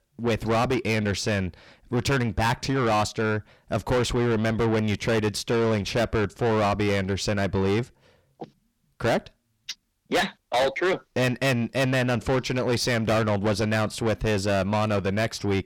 with Robbie Anderson. Returning back to your roster, of course, we remember when you traded Sterling Shepard for Robbie Anderson, I believe. Correct? Yeah, all true. And and and then, unfortunately, Sam Darnold was announced with his uh, mono the next